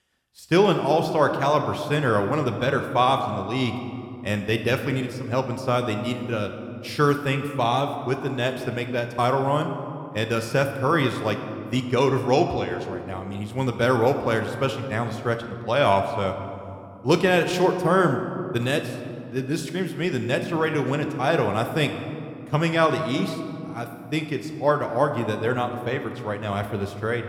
Still an all star caliber center, or one of the better fives in the league, and they definitely needed some help inside. They needed a sure thing five with the Nets to make that title run. And uh, Seth Curry is like the goat of role players right now. I mean, he's one of the better role players, especially down the stretch in the playoffs. So looking at it short term, the Nets, the, this screams to me, the Nets are ready to win a title. And I think coming out of the East, I think it's hard to argue that they're not the favorites right now after this trade.